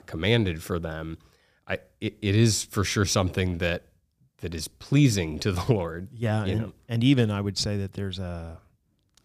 commanded for them. I, it, it is for sure something that that is pleasing to the Lord. Yeah, and, and even I would say that there's a